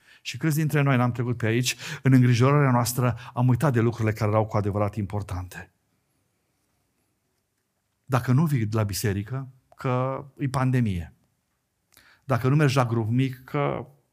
Și câți dintre noi n-am trecut pe aici, în îngrijorarea noastră am uitat de lucrurile care erau cu adevărat importante. Dacă nu vii la biserică, că e pandemie. Dacă nu mergi la grup mic, că